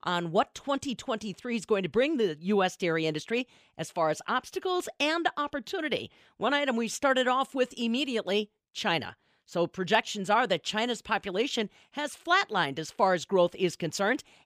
On what 2023 is going to bring the U.S. dairy industry as far as obstacles and opportunity. One item we started off with immediately China. So projections are that China's population has flatlined as far as growth is concerned,